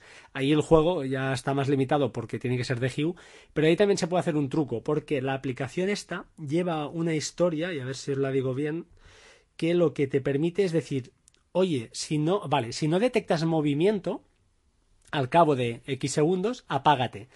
ahí el juego ya está más limitado porque tiene que ser de Hue, pero ahí también se puede hacer un truco porque la aplicación esta lleva una historia y a ver si os la digo bien que lo que te permite es decir, oye, si no, vale, si no detectas movimiento al cabo de X segundos apágate.